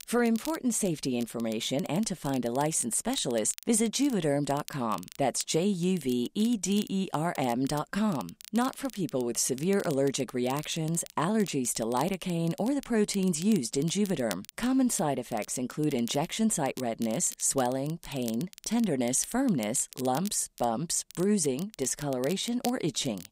for important safety information and to find a licensed specialist, visit juvederm.com. That's J U V E D E R M.com. Not for people with severe allergic reactions, allergies to lidocaine, or the proteins used in juvederm. Common side effects include injection site redness, swelling, pain, tenderness, firmness, lumps, bumps, bruising, discoloration, or itching.